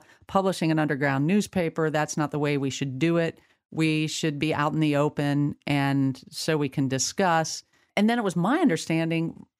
publishing an underground newspaper that's not the way we should do it we should be out in the open and so we can discuss and then it was my understanding